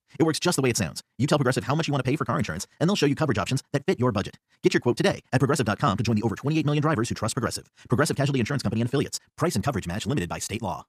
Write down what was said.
It works just the way it sounds. You tell Progressive how much you want to pay for car insurance, and they'll show you coverage options that fit your budget. Get your quote today at progressive.com to join the over 28 million drivers who trust Progressive. Progressive Casualty Insurance Company and Affiliates. Price and coverage match limited by state law.